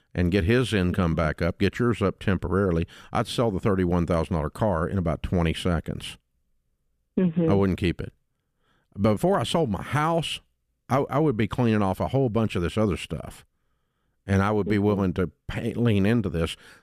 and get his income back up, get yours up temporarily. I'd sell the $31,000 car in about 20 seconds. Mm-hmm. I wouldn't keep it. But before I sold my house, I, I would be cleaning off a whole bunch of this other stuff and i would be willing to pay, lean into this